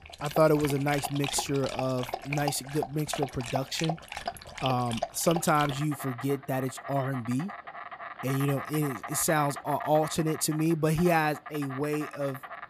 I thought it was a nice mixture of nice good mixture of production. Um, sometimes you forget that it's R&B and, you know, it, it sounds alternate to me, but he has a way of